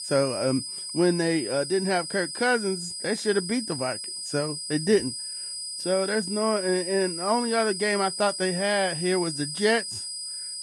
So um, when they uh, didn't have Kirk Cousins, they should have beat the Vikings. So they didn't. So there's no, and, and the only other game I thought they had here was the Jets.